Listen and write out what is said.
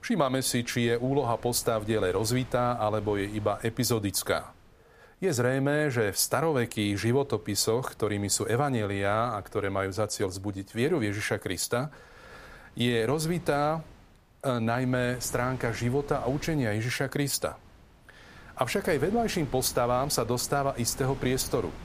Všimáme si, či je úloha postav v diele rozvitá alebo je iba epizodická. Je zrejme, že v starovekých životopisoch, ktorými sú evanelia a ktoré majú za cieľ zbudiť vieru Ježiša Krista, je rozvitá najmä stránka života a učenia Ježiša Krista. Avšak aj vedľajším postavám sa dostáva istého priestoru.